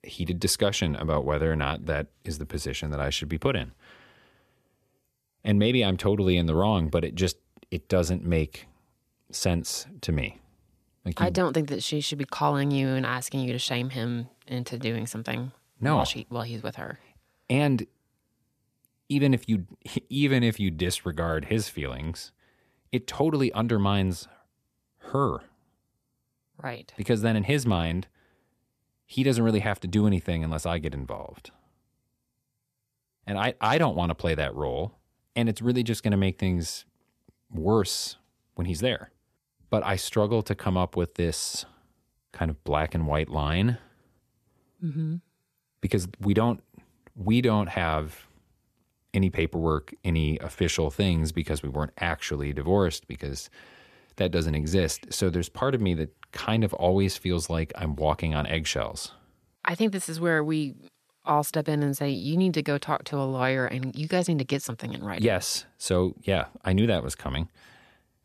heated discussion about whether or not that is the position that i should be put in and maybe i'm totally in the wrong but it just it doesn't make sense to me like you, i don't think that she should be calling you and asking you to shame him into doing something no while, she, while he's with her and even if, you, even if you disregard his feelings it totally undermines her right because then in his mind he doesn't really have to do anything unless i get involved and i, I don't want to play that role and it's really just going to make things worse when he's there but I struggle to come up with this kind of black and white line mm-hmm. because we don't we don't have any paperwork, any official things because we weren't actually divorced because that doesn't exist. So there's part of me that kind of always feels like I'm walking on eggshells. I think this is where we all step in and say you need to go talk to a lawyer and you guys need to get something in writing. Yes. It. So yeah, I knew that was coming.